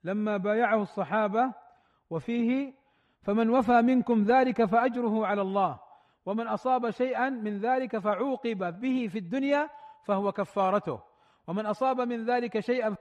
لما بايعه الصحابة وفيه فمن وفى منكم ذلك فأجره على الله ومن أصاب شيئا من ذلك فعوقب به في الدنيا فهو كفارته ومن أصاب من ذلك شيئا